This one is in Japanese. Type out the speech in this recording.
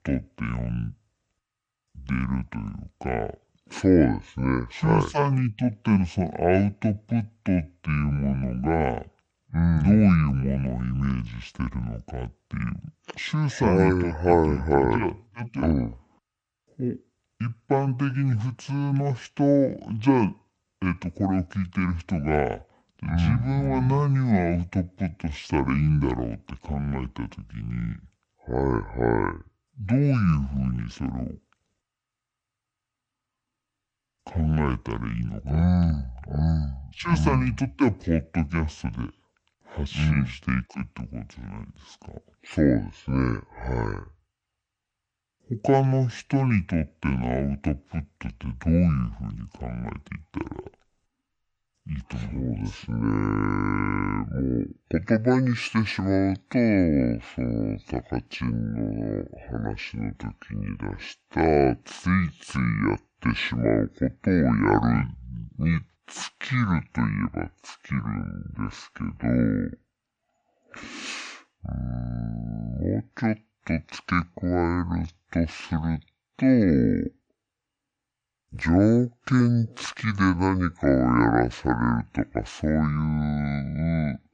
トって呼んでるというか周さんにとっての,そのアウトプットっていうものがどういうものをイメージしてるのかっていう周さんにとっては一般的に普通の人じゃあえっと、これを聞いている人が、自分は何をアウトプットしたらいいんだろうって考えたときに、はいはい。どういうふうにそれを考えたらいいのかっていうか、うんうん、さんにとっては、ポッドキャストで発信していくってことじゃないですか、うんうん。そうですね、はい。他の人にとってのアウトプットってどういうふうに考えていったらいいと思うそうですね、もう言葉にしてしまうと、その、高鎮の話の時に出した、ついついやってしまうことをやるに尽きるといえば尽きるんですけど、うんうんもうちょっと付け加えるとすると、条件付きで何かをやらされるとかそういう